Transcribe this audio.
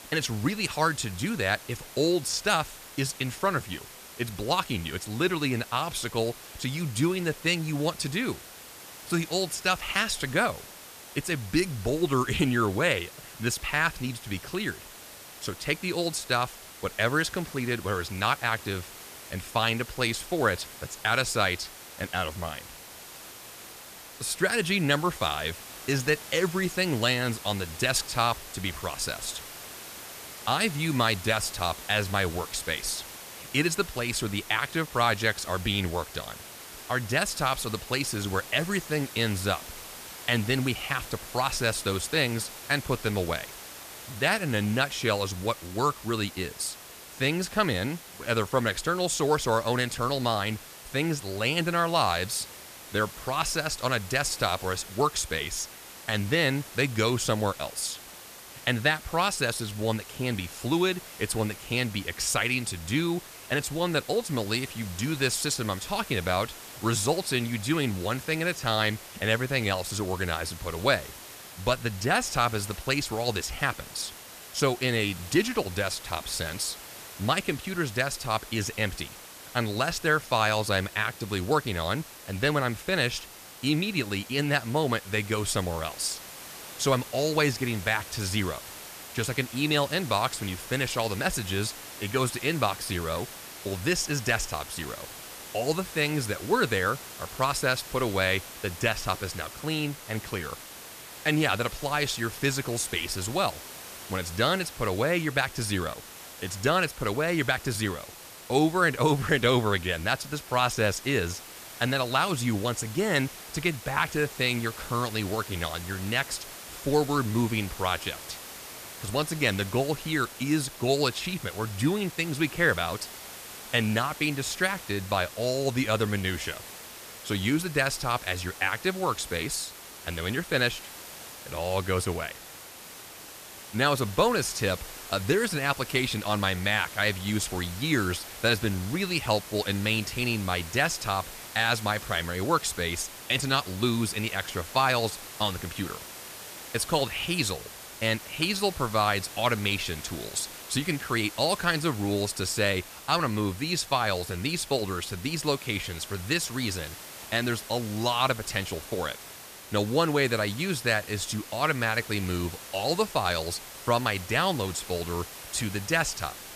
And it's really hard to do that if old stuff is in front of you. It's blocking you. It's literally an obstacle to you doing the thing you want to do. So the old stuff has to go. It's a big boulder in your way. This path needs to be cleared. So take the old stuff, whatever is completed, whatever is not active, and find a place for it that's out of sight and out of mind. Strategy number five is that everything lands on the desktop to be processed i view my desktop as my workspace it is the place where the active projects are being worked on our desktops are the places where everything ends up and then we have to process those things and put them away that in a nutshell is what work really is things come in either from an external source or our own internal mind things land in our lives they're processed on a desktop or a workspace and then they go somewhere else and that process is one that can be fluid. It's one that can be exciting to do. And it's one that ultimately, if you do this system I'm talking about, results in you doing one thing at a time and everything else is organized and put away. But the desktop is the place where all this happens. So, in a digital desktop sense, my computer's desktop is empty unless there are files I'm actively working on. And then when I'm finished, immediately in that moment, they go somewhere else. So, I'm always getting back to zero. Just like an email inbox, when you finish all the messages, it goes to inbox zero. Well, this is desktop zero. All the things that were there are processed, put away. The desktop is now clean and clear. And yeah, that applies to your physical space as well. When it's done, it's put away, you're back to zero. It's done, it's put away, you're back to zero. Over and over and over again. That's what this process is. And that allows you once again to get back to the thing you're currently working on, your next forward moving project. Because once again, the goal here is goal achievement. We're doing things we care about and not being distracted by all the other minutiae. So use the desktop as your active workspace. And then when you're finished, it all goes away. Now, as a bonus tip, uh, there is an application on my Mac I have used for years that has been really helpful in maintaining my desktop as my primary workspace and to not lose any extra files on the computer. It's called Hazel, and Hazel provides automation tools. So you can create all kinds of rules to say, I want to move these files and these folders to these locations for this reason, and there's a lot of potential for it. Now, one way that I use that is to automatically move all the files from my downloads folder to the desktop.